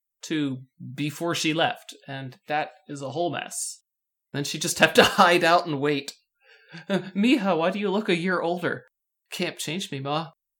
to before she left, and that is a whole mess. Then she just have to hide out and wait. Mija, why do you look a year older? Can't change me, Ma.